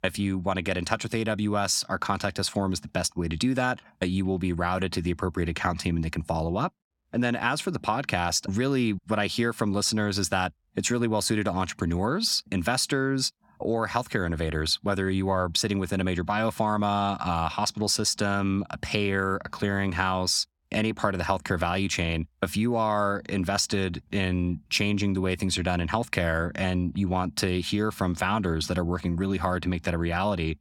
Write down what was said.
If you want to get in touch with AWS, our contact us form is the best way to do that. You will be routed to the appropriate account team and they can follow up. And then, as for the podcast, really what I hear from listeners is that it's really well suited to entrepreneurs, investors, or healthcare innovators, whether you are sitting within a major biopharma, a hospital system, a payer, a clearinghouse, any part of the healthcare value chain. If you are invested in changing the way things are done in healthcare and you want to hear from founders that are working really hard to make that a reality,